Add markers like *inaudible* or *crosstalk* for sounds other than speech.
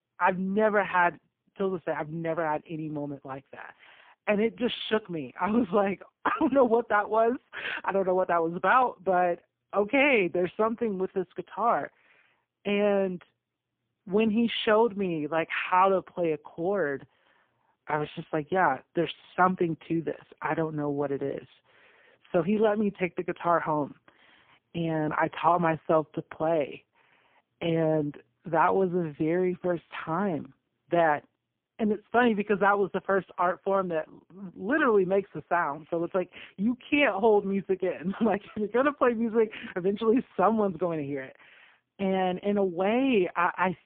I've never had till this day I've never had any moment like that and it just shook me. I was like I don't know what that was. I don't know what that was about, but okay, there's something with this guitar. And when he showed me like how to play a chord, I was just like, yeah, there's something to this. I don't know what it is. So he let me take the guitar home and I taught myself to play and that was the very first time that and it's funny because that was the first art form that l- literally makes a sound. So it's like you can't hold music in. *laughs* like if you're gonna play music, eventually someone's going to hear it. And in a way, I, I